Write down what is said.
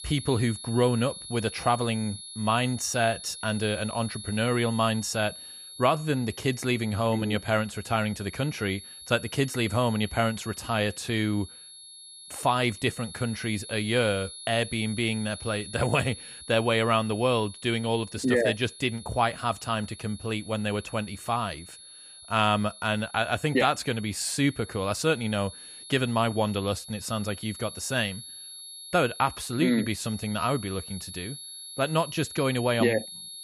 people who've grown up with a travelling mindset and a, an entrepreneurial mindset rather than the kids leaving home and your parents retiring to the country it's like the kids leave home and your parents retire to five different countries a year airbnb being their play, their way their way around the world doing all of the stuff yeah. they just didn't quite have time to complete when they were 25 um, and I think yeah. that's going to be super cool. I certainly know, given my wanderlust, and it sounds like you've got the same. That would absolutely mm. be something that I would be looking to do. Like not just going away on